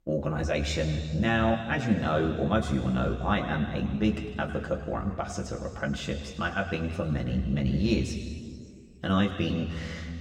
organization. Now, as you know, or most of you will know, I am a big advocate or ambassador of apprenticeships, and I have been for many, many years. And I've been